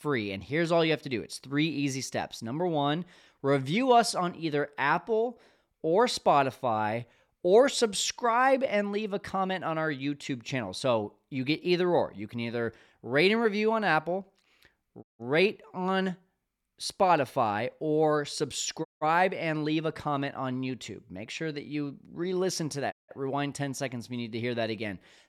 And here's all you have to do it's three easy steps. Number one, review us on either Apple or Spotify, or subscribe and leave a comment on our YouTube channel. So you get either or. You can either rate and review on Apple, rate on Spotify. Spotify or subscribe and leave a comment on YouTube. Make sure that you re listen to that. Rewind 10 seconds. We need to hear that again.